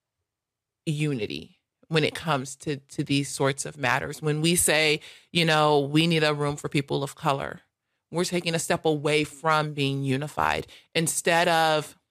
unity when it comes to to these sorts of matters when we say you know we need a room for people of color we're taking a step away from being unified instead of